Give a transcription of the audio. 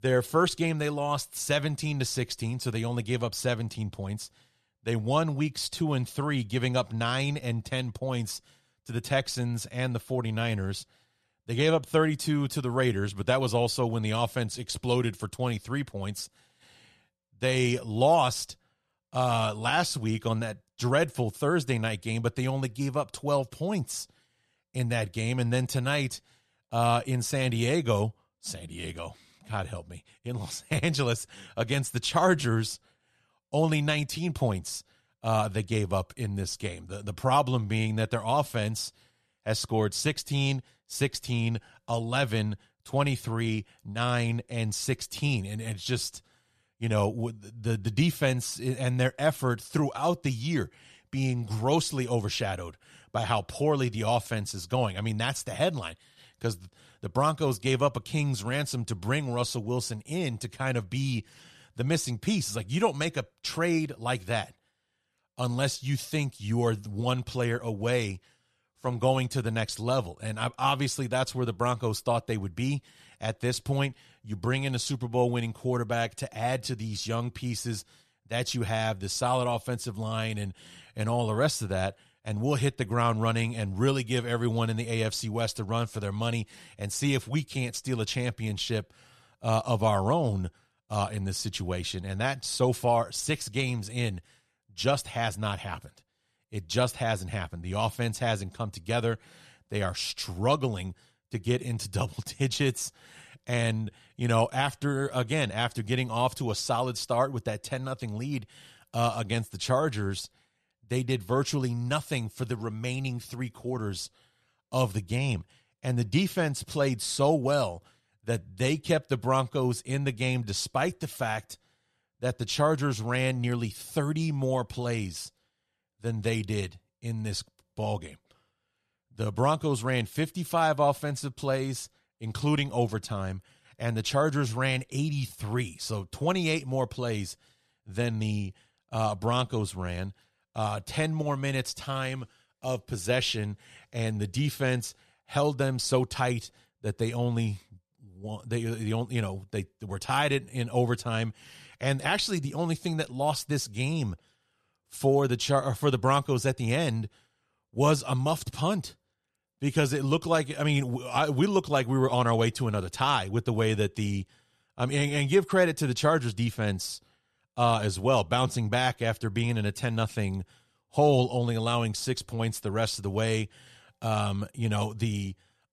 their first game, they lost 17 to 16, so they only gave up 17 points. They won weeks two and three, giving up nine and 10 points to the Texans and the 49ers. They gave up 32 to the Raiders, but that was also when the offense exploded for 23 points. They lost uh, last week on that dreadful Thursday night game, but they only gave up 12 points in that game. And then tonight uh, in San Diego, San Diego. God help me! In Los Angeles against the Chargers, only 19 points uh, they gave up in this game. the The problem being that their offense has scored 16, 16, 11, 23, 9, and 16, and it's just you know the the defense and their effort throughout the year being grossly overshadowed by how poorly the offense is going. I mean, that's the headline because the Broncos gave up a king's ransom to bring Russell Wilson in to kind of be the missing piece. It's like you don't make a trade like that unless you think you're one player away from going to the next level. And obviously that's where the Broncos thought they would be. At this point, you bring in a Super Bowl winning quarterback to add to these young pieces that you have, the solid offensive line and and all the rest of that and we'll hit the ground running and really give everyone in the afc west a run for their money and see if we can't steal a championship uh, of our own uh, in this situation and that so far six games in just has not happened it just hasn't happened the offense hasn't come together they are struggling to get into double digits and you know after again after getting off to a solid start with that 10 nothing lead uh, against the chargers they did virtually nothing for the remaining 3 quarters of the game and the defense played so well that they kept the broncos in the game despite the fact that the chargers ran nearly 30 more plays than they did in this ball game the broncos ran 55 offensive plays including overtime and the chargers ran 83 so 28 more plays than the uh, broncos ran uh 10 more minutes time of possession and the defense held them so tight that they only want, they the you know they were tied in, in overtime and actually the only thing that lost this game for the Char- for the Broncos at the end was a muffed punt because it looked like i mean I, we looked like we were on our way to another tie with the way that the I mean and, and give credit to the Chargers defense uh, as well, bouncing back after being in a ten nothing hole, only allowing six points the rest of the way. Um, you know, the